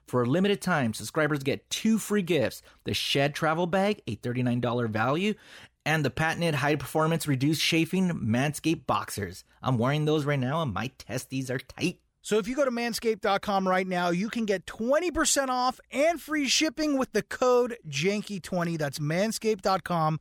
For a limited time, subscribers get two free gifts the Shed Travel Bag, a $39 value, and the patented high performance reduced chafing Manscaped Boxers. I'm wearing those right now and my testes are tight. So if you go to manscaped.com right now, you can get 20% off and free shipping with the code Janky20. That's manscaped.com.